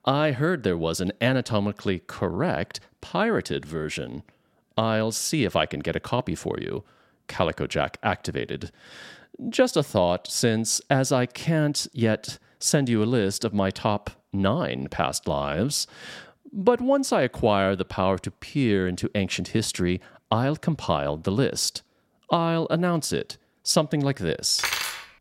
I heard there was an anatomically correct, pirated version. I'll see if I can get a copy for you. Calico Jack activated. Just a thought, since as I can't yet send you a list of my top nine past lives, but once I acquire the power to peer into ancient history, I'll compile the list. I'll announce it something like this.